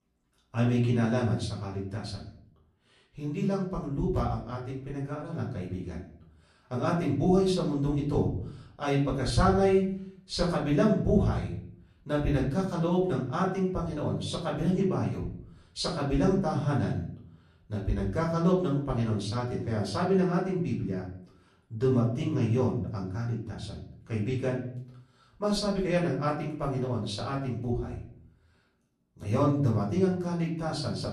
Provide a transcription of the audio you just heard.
ay may kinalaman sa kaligtasan. Hindi lang pang lupa ang ating pinag-aaralan, kaibigan. Ang ating buhay sa mundong ito ay pagkasanay sa kabilang buhay na pinagkakaloob ng ating Panginoon sa kabilang ibayo, sa kabilang tahanan na pinagkakaloob ng Panginoon sa atin. Kaya ang sabi ng ating Biblia, dumating ngayon ang kaligtasan. Kaibigan, masabi kaya ng ating Panginoon sa ating buhay, ngayon dumating ang kaligtasan sa